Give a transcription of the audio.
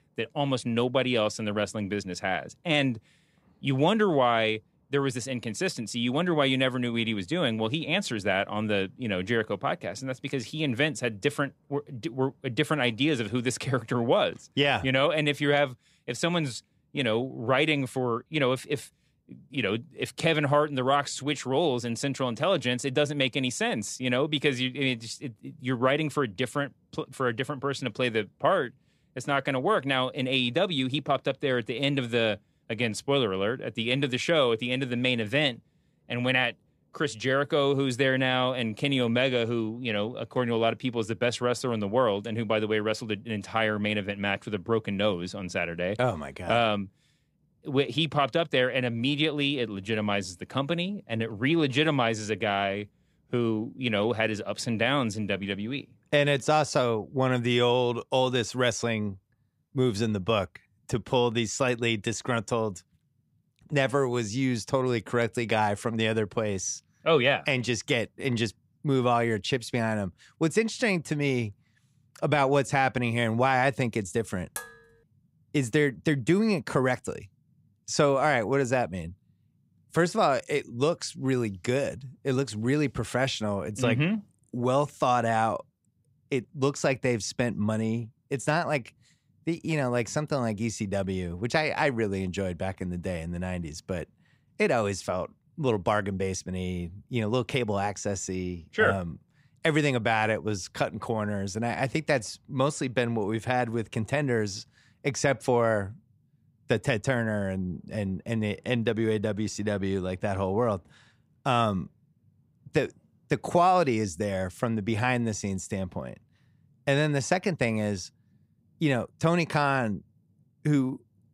that almost nobody else in the wrestling business has and you wonder why there was this inconsistency you wonder why you never knew what he was doing well he answers that on the you know jericho podcast and that's because he and vince had different were, were different ideas of who this character was yeah you know and if you have if someone's you know writing for you know if if you know if kevin hart and the rock switch roles in central intelligence it doesn't make any sense you know because you it just, it, you're writing for a different for a different person to play the part it's not going to work now in aew he popped up there at the end of the Again, spoiler alert! At the end of the show, at the end of the main event, and went at Chris Jericho, who's there now, and Kenny Omega, who you know, according to a lot of people, is the best wrestler in the world, and who, by the way, wrestled an entire main event match with a broken nose on Saturday. Oh my God! Um, wh- he popped up there, and immediately it legitimizes the company, and it re-legitimizes a guy who you know had his ups and downs in WWE. And it's also one of the old, oldest wrestling moves in the book to pull these slightly disgruntled never was used totally correctly guy from the other place. Oh yeah. And just get and just move all your chips behind him. What's interesting to me about what's happening here and why I think it's different is they're they're doing it correctly. So all right, what does that mean? First of all, it looks really good. It looks really professional. It's mm-hmm. like well thought out. It looks like they've spent money. It's not like you know, like something like ECW, which I, I really enjoyed back in the day in the nineties, but it always felt a little bargain basementy, you know, a little cable accessy. Sure, um, everything about it was cutting corners, and I, I think that's mostly been what we've had with contenders, except for the Ted Turner and and and the NWA WCW, like that whole world. Um, the the quality is there from the behind the scenes standpoint, and then the second thing is. You know Tony Khan, who